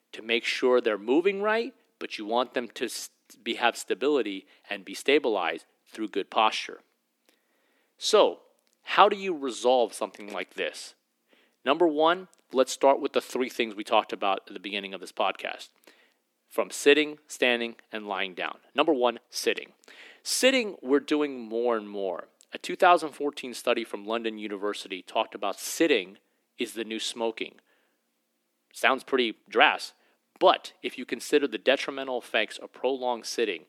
to make sure they're moving right, but you want them to be, have stability and be stabilized through good posture. So, how do you resolve something like this? Number one, let's start with the three things we talked about at the beginning of this podcast. From sitting, standing, and lying down. Number one, sitting. Sitting, we're doing more and more. A 2014 study from London University talked about sitting is the new smoking. Sounds pretty drass, but if you consider the detrimental effects of prolonged sitting,